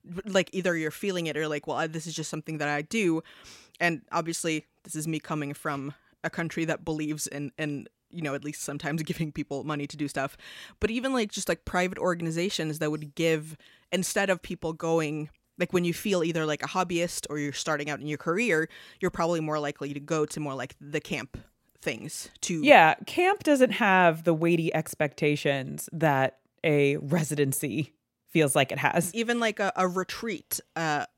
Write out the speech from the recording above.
like either you're feeling it or like well this is just something that I do and obviously this is me coming from a country that believes in in you know at least sometimes giving people money to do stuff but even like just like private organizations that would give instead of people going like when you feel either like a hobbyist or you're starting out in your career you're probably more likely to go to more like the camp things to Yeah camp doesn't have the weighty expectations that a residency feels like it has even like a, a retreat